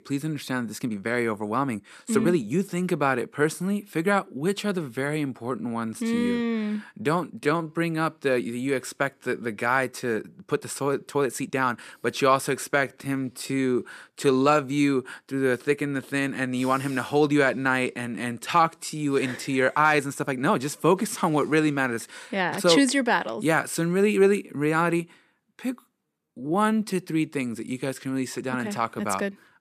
please understand that this can be very overwhelming so mm. really you think about it personally figure out which are the very important ones to mm. you don't don't bring up the you expect the, the guy to put the so- toilet seat down but you also expect him to to love you through the thick and the thin and you want him to hold you at night and, and talk to you into your eyes and stuff like no, just focus on what really matters. Yeah. So, choose your battles. Yeah. So in really, really reality, pick one to three things that you guys can really sit down okay, and talk about that's